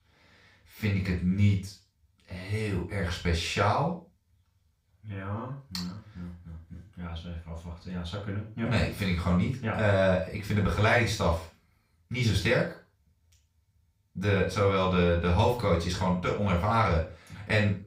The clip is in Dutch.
vind ik het niet heel erg speciaal. Ja, als ja, ja, ja. Ja, dus we even afwachten. Ja, zou kunnen. Ja. Nee, vind ik gewoon niet. Ja. Uh, ik vind de begeleidingsstaf niet zo sterk. De, zowel de, de hoofdcoach is gewoon te onervaren.